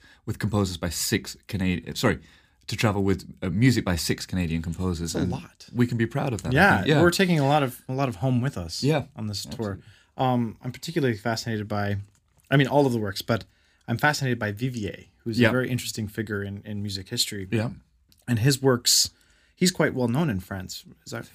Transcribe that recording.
with composers by six Canadian. Sorry, to travel with music by six Canadian composers. That's a and lot. We can be proud of that. Yeah, yeah, we're taking a lot of a lot of home with us. Yeah, on this absolutely. tour. Um, I'm particularly fascinated by, I mean, all of the works, but I'm fascinated by Vivier, who's yeah. a very interesting figure in, in music history. Yeah. Um, and his works, he's quite well known in France, is that